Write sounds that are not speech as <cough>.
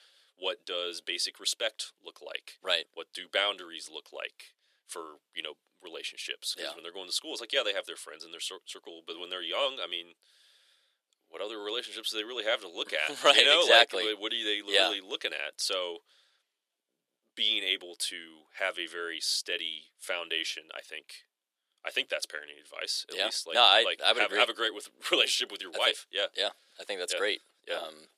What does basic respect look like? Right. What do boundaries look like for, you know, relationships? Because yeah. when they're going to school, it's like, yeah, they have their friends in their circle. But when they're young, I mean, what other relationships do they really have to look at? <laughs> right. You know? exactly like, what are they really yeah. looking at. So being able to have a very steady foundation, I think I think that's parenting advice. At yeah. least like, no, I, like I would have, have a great relationship with your I wife. Think, yeah. Yeah. I think that's yeah. great. Yeah. Um,